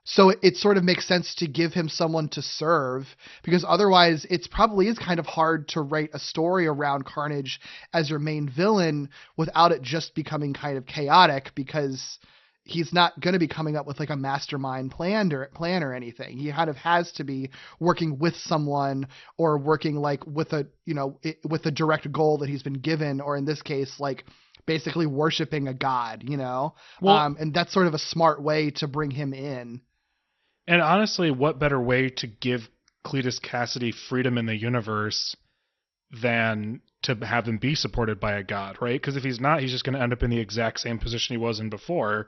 So it, it sort of makes sense to give him someone to serve because otherwise it's probably is kind of hard to write a story around carnage as your main villain. Without it just becoming kind of chaotic because he's not going to be coming up with like a mastermind plan or plan or anything. He kind of has to be working with someone or working like with a you know it, with a direct goal that he's been given. Or in this case, like basically worshiping a god, you know. Well, um, and that's sort of a smart way to bring him in. And honestly, what better way to give Cletus Cassidy freedom in the universe? than to have him be supported by a god right because if he's not he's just going to end up in the exact same position he was in before